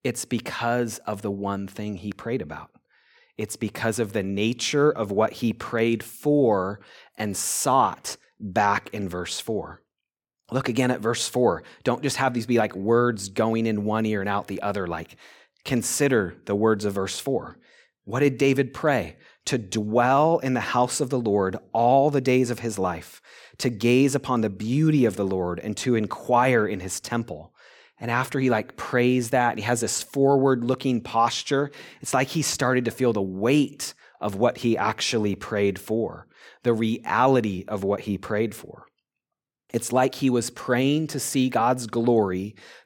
It's because of the one thing he prayed about, it's because of the nature of what he prayed for and sought back in verse four. Look again at verse four. Don't just have these be like words going in one ear and out the other, like, Consider the words of verse four. What did David pray? To dwell in the house of the Lord all the days of his life, to gaze upon the beauty of the Lord and to inquire in his temple. And after he like prays that, he has this forward looking posture. It's like he started to feel the weight of what he actually prayed for, the reality of what he prayed for. It's like he was praying to see God's glory,